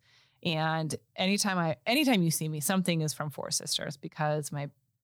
And anytime I, anytime you see me, something is from Four Sisters because my